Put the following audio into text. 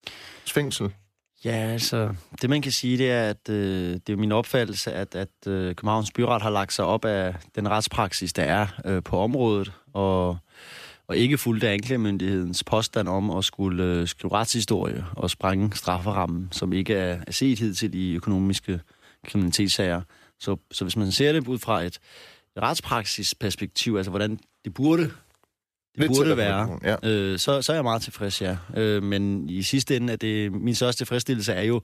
Svingsel? Ja, så altså, det man kan sige, det er, at øh, det er min opfattelse, at, at, at Københavns Byret har lagt sig op af den retspraksis, der er øh, på området, og, og ikke fulgte myndighedens påstand om at skulle skrive retshistorie og sprænge strafferammen, som ikke er set til de økonomiske kriminalitetssager. Så, så hvis man ser det ud fra et retspraksis-perspektiv, altså hvordan det burde... Det burde Lidt det være. Den, ja. øh, så, så er jeg meget tilfreds, ja. Øh, men i sidste ende er det... Min største tilfredsstillelse er jo,